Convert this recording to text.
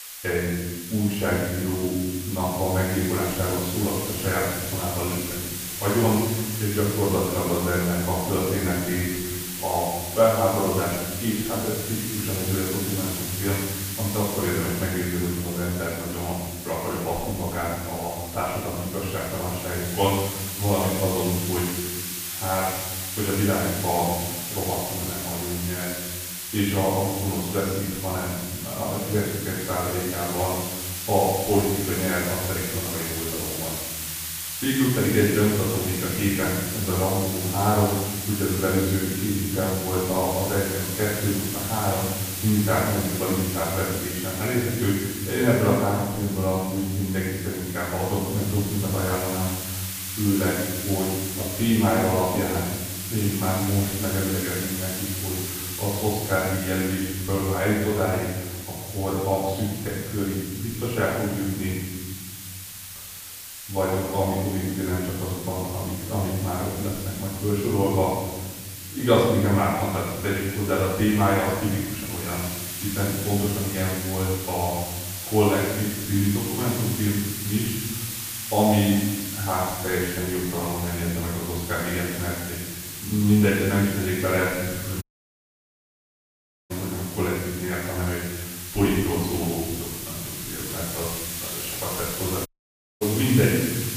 egy újságírónak a meggyilkolásáról szól, akit a saját otthonában lőttek agyon, és gyakorlatilag az ennek a történetét, a felháborodást, és hát ez tipikusan egy olyan dokumentumfilm, amit akkor érdemes megnézni, hogyha az ember nagyon fel akarja baszni magát a társadalmi igazságtalanságokon, valamint azon, hogy hát, hogy a világba rohadtul nem a jó nyer, és a gonosz veszít, hanem a 99%-ában a politika nyer, az pedig soha nem a jó oldalon van. Végül pedig egy bemutató még a héten, ez a Rambó 3, ugye az, az előző két héten volt az 1 meg a 2, most a 3 limitált mozikba, limitált vetítésen elérhető. Én ebből a három filmből amúgy én mindenképpen inkább a dokumentumfilmet ajánlanám, főleg, hogy a témája alapján én már most megelőlegezném neki, hogy az Oscar díj jelölésekből, ha eljut odáig, akkor a szűkitek körig biztos el fog jutni, vagy amikor még ugye nem csak azok vannak, amik, amik már ott lesznek majd felsorolva. Igaz, még nem láttam, tehát azt tegyük hozzá, a témája az tipikusan olyan, hiszen pontosan ilyen volt a kollektív című dokumentumfilm is, ami hát teljesen jogtalanul nem nyerte meg az Oscar díjat, mert egy mindegy, nem is megyek bele tipikusan annyit, hogy nem a kollektív nyert, hanem egy polipról szóló dokumentumfilm, mert az sokat tesz hozzá a társadalomhoz. Mindegy,